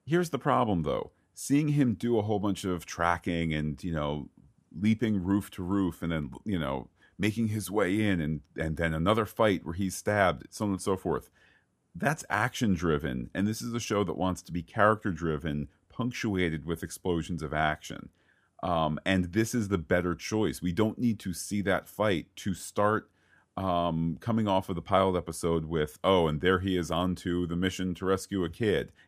Here's the problem, though. Seeing him do a whole bunch of tracking and you know, leaping roof to roof, and then you know. Making his way in and and then another fight where he's stabbed, so on and so forth. that's action driven, and this is a show that wants to be character driven, punctuated with explosions of action um, and this is the better choice. We don't need to see that fight to start um coming off of the piled episode with oh, and there he is on the mission to rescue a kid.